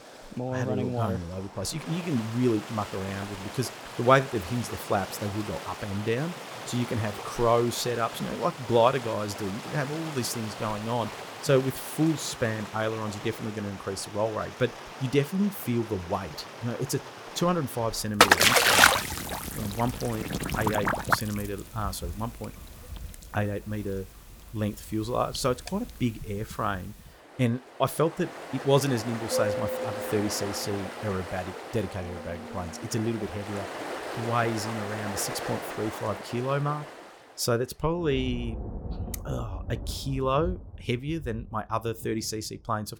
I had it all going all over the place. You can really muck around with it because the way that they've hinged the flaps, they will go up and down. So you can have crow setups, you know, like glider guys do. You can have all these things going on. So with full span ailerons, you're definitely going to increase the roll rate, but you definitely feel the weight. You know, it's a 205 centimeter wingspan, 1.88 centimeter, uh, sorry, 1.8 Eight, eight meter length fuselage, so it's quite a big airframe, and I felt that it wasn't as nimble, say, as my other thirty cc aerobatic dedicated aerobatic planes. It's a little bit heavier, weighs in around the six point three five kilo mark, so that's probably oh, a kilo heavier than my other thirty cc planes.